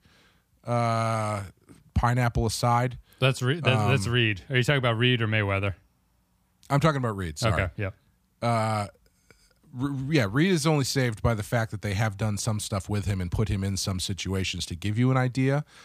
uh, pineapple aside. That's re- that's, um, that's Reed. Are you talking about Reed or Mayweather? I'm talking about Reed, sorry. Okay, yeah. Uh R- yeah, Reed is only saved by the fact that they have done some stuff with him and put him in some situations to give you an idea,